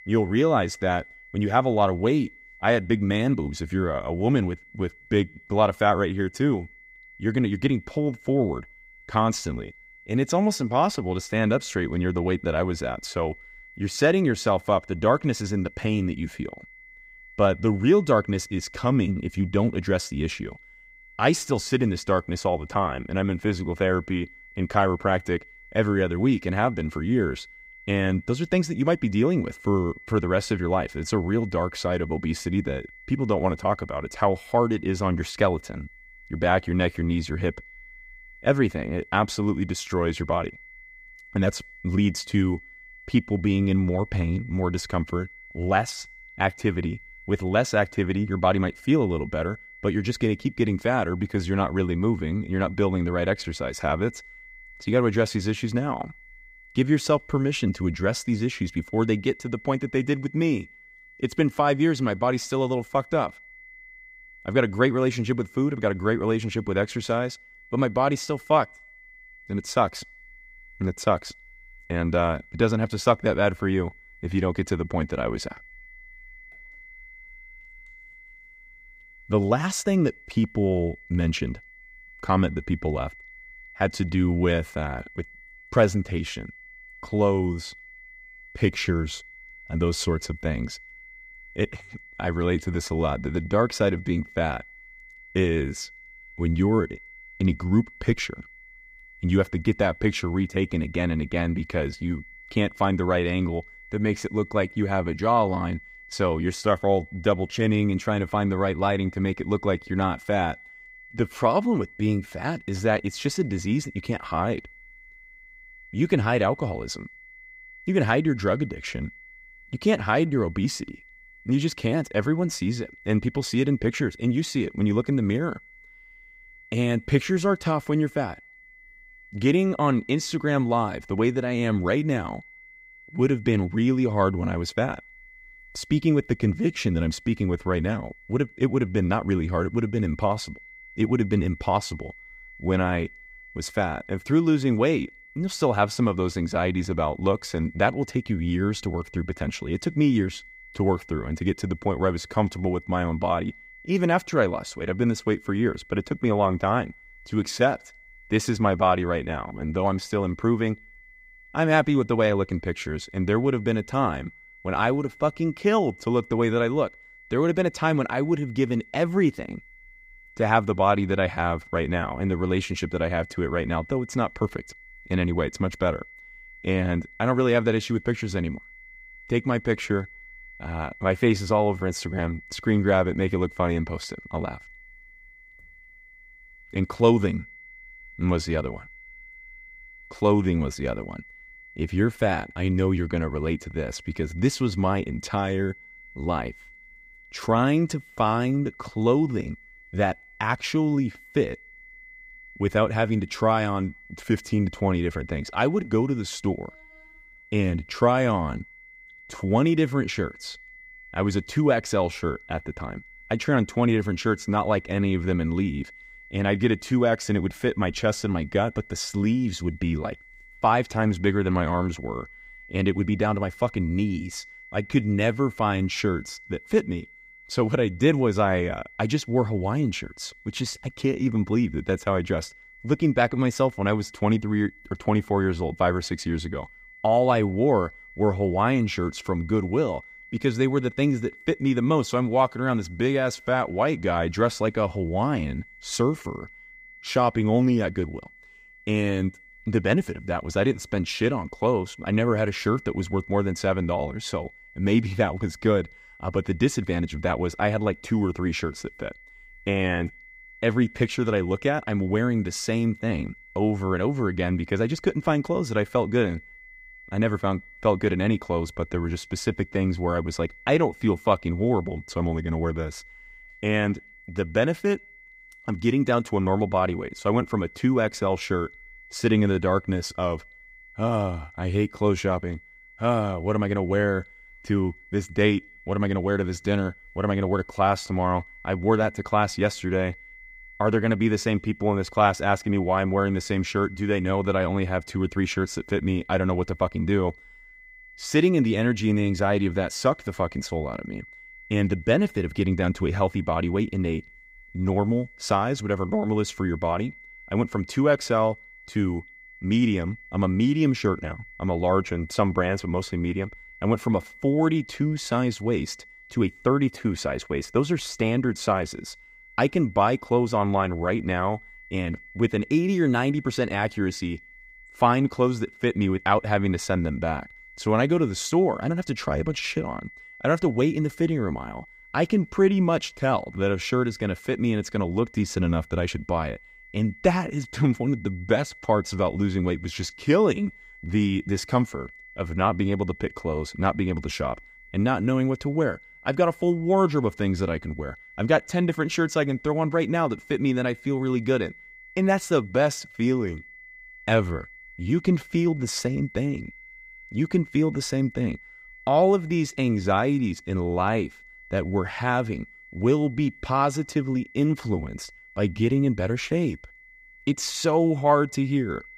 you'll realize that when you have a lot of weight i had big man boobs if you're a, a woman with, with big a lot of fat right here too you're gonna you're getting pulled forward constantly and it's almost impossible to stand up straight when you're the weight that i was at so you're setting yourself up the darkness is in the pain that you feel but the real darkness is coming if you don't address the issue i still sit in this darkness all the time and i'm in physical therapy and chiropractic every other week and have been for years and those are things that you might be dealing with for, for the rest of your life. It's a real dark side of obesity that people don't want to talk about. It's how hard it is on your skeleton, your back, your neck, your knees, your hip, everything. It absolutely destroys your body. And that leads to people being in more pain, more discomfort, less activity. With less activity, your body might feel a little better, but you're just going to keep getting fatter because you're not really moving and you're not building the right exercise habits. So you got to address these issues now. Give yourself permission to address these issues before they get to the point that they did with me. It's been five years, and my body's still a little fucked up. I've got a great relationship with food. I've got a great relationship with exercise, but my body's still fucked, and it sucks, and it sucks, and uh, it doesn't have to suck that bad for you if you don't get to the point that I was at. The last thing that people mentioned, comment that people left, had to do with uh, with presentation. Clothes, pictures, and those sorts of things. It, I relate to this a lot. That the dark side of being fat is when you're in a group picture and you have to get that picture retaken again and again because you can't find the right angle that makes it look like you have a jawline. So you're stuff are all double chinning and trying to find the right lighting to make it look like you're not fat. The problem with being fat is that it's just a disease that you can't hide. You can hide alcoholism. You can hide your drug addiction. You can't hide your obesity. You just can't. Everyone sees it, and people see it in pictures, and you see it when you look in the mirror. And pictures are tough when you're fat. Getting on Instagram live the way that I am right now would have been really hard when I was fat. Speaking with the conviction that I'm speaking with right now, it would have been not really hard. It would have been impossible. It would have been impossible when I was fat. And through losing weight, and you'll still have some of those anxieties about looks, and that will take you years to work through potentially. It took me years to work through and to get to the point where I was comfortable with my own body, even after I lost weight. I've been this weight for years, but it took me a long time to accept this is my body right now. And though I'm still improving, I'm happy with the way I look in pictures. And there would have been a time when I would have fucking killed to look the way that I look. There would have been a time when I would have given everything to have the body that I have right now and the relationship that I have to it right now, though it's not perfect. In any way, it's much better. And I don't really have that issue with pictures anymore. Take my picture, uh, my face is all over Instagram, screen grab it, make it look funny, and post it. I'll laugh. And clothing was the other one. Clothing was the other one. If you're fat, I know you're going to relate to this because this was my entire life trying to find clothing that actually fit. Without having to try on 15 to 20 different things, I would go to the store and try on 20 different shirts. I was a 2XL shirt at the time. I'd try on 20 different shirts, not like any of them, and leave. And I'd get a 2X and it would fit my chest and my gut, but the sleeves would be like five times bigger than my arms were, and it would be down to my fucking knees. I could never find shirts that fit me. So, what I did was, I, uh, I just wore Hawaiian shirts, which is, I can't even believe that that's how I dressed. Looking back at myself when I was 23 or 24 years old, five or six years ago, all I wore were Hawaiian shirts from Goodwill because they were the things that fit me the most. So, I'm walking around this big ass fat white guy dressed like a Hawaiian surfer shopping only at Goodwill. And the benefit of that was, I didn't spend shit on clothes. I never had a shirt that was worth more than $7. So, maybe that was good. Uh, but the disadvantage of that was I had like two or three shirts that fit. And every picture that I look at, I'm wearing the same thing over and over again because I just couldn't find clothes that I felt good in. I never found felt good in any clothes, but there were just specific things where I was like, I don't feel fucking horrible, so I'm only gonna wear this. And the benefit, I'm getting down to a normal body weight. So I went from a two XL shirt sitting in the darkness of, uh, oh, I hate clothes shopping. Uh, oh, what am I gonna wear to this date? What am I going to wear to this dinner? What am I going to wear to class tomorrow? I wore that to class yesterday. Are there going to be the same people in this class asking me why I'm wearing the same shirt? Do they know that I only have two or three shirts that fit me? I don't know what to fucking do. Sitting in the energy and the anxiety of that sucked the fucking soul out of me. And the benefit of getting down to a healthy body weight in a normal size, whatever normal is for your body, I went from 2XL to medium. I'm a medium shirt now, I'm a large in some brands, but mostly medium i went from a 42 size waist to a 32 size waist those are standard sizes i can buy clothes online right now and with an 80 or 90 percent accuracy find clothes that fit me without having to send them back so when i go to the store i don't have to try a bunch of shit on i don't have to wait in the fitting room aisle i can pretty much tell that a shirt is going to fit me and it's going to look decent enough that i should buy it and that is one of the best parts about losing weight was just killing the discomfort Of not being able to pick clothes, not being able to shop, and not knowing what to wear. I've got a full wardrobe of things that I can wear. I've got 10 different shirts I can throw on right now that fit me that I feel really good in. And that's the best feeling ever. You can feel the same thing. You can feel the same thing. All of these anxieties in life that we're having will be positively influenced by getting in better shape. It's so hard to hear.